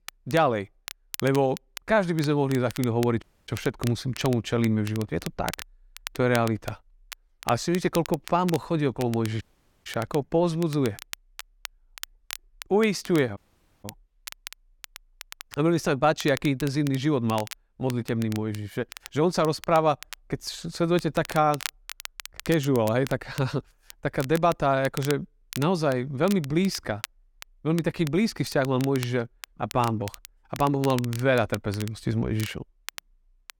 ďalej. Lebo každý by sme mohli za chvíľu hovoriť, čo všetko musím, čomu čelíme v živote. Je to tak. To je realita. A si vidíte, koľko Pán Boh chodí okolo Mojžiša, ako ho pozbudzuje. Uistuje ho. A veľmi sa mi páči, aký intenzívny život mal modlitevný môj Ježiš. Že, že, on sa rozpráva, keď sledujete taká casual, hej, taká, taká, debata, akože naozaj veľmi blízka. Veľmi taký blízky vzťah len môj Ježiš a Pán Boh. A Pán Boh mal veľa trpezlivosti s môj Ježišom.